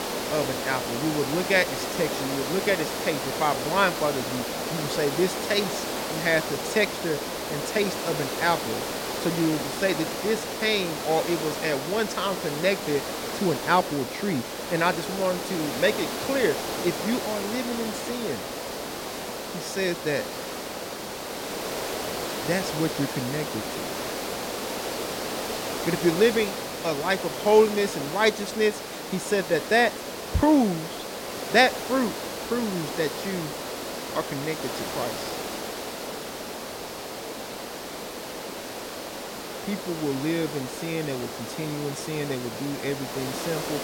Of an apple, you would look at its texture, you would look at its taste. If I blindfolded you, you would say this tastes and has the texture and taste of an apple. So you would say that this came or it was at one time connected to an apple tree. And I just wanted to make it clear if you are living in sin, he says that that's what you're connected to. But if you're living a life of holiness and righteousness, he said that that's proves that fruit proves that you are connected to Christ people will live in sin they will continue in sin they will do everything sinful